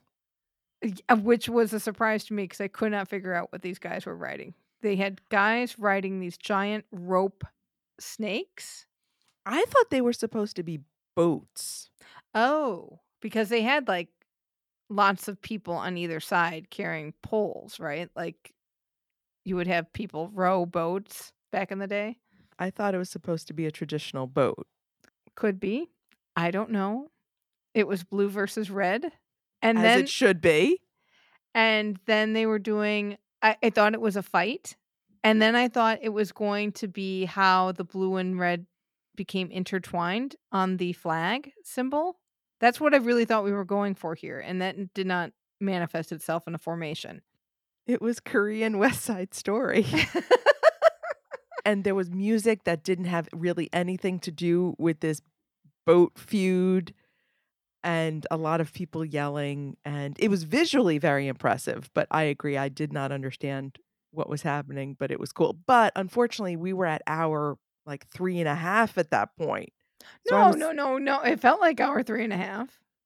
Which was a surprise to me because I could not figure out what these guys were riding. They had guys riding these giant rope snakes. I thought they were supposed to be boats. Oh, because they had like lots of people on either side carrying poles, right? Like you would have people row boats back in the day i thought it was supposed to be a traditional boat. could be i don't know it was blue versus red and As then it should be and then they were doing I, I thought it was a fight and then i thought it was going to be how the blue and red became intertwined on the flag symbol that's what i really thought we were going for here and that did not manifest itself in a formation it was korean west side story. And there was music that didn't have really anything to do with this boat feud and a lot of people yelling. And it was visually very impressive. But I agree, I did not understand what was happening, but it was cool. But unfortunately, we were at hour like three and a half at that point. So no, almost- no, no, no. It felt like hour three and a half.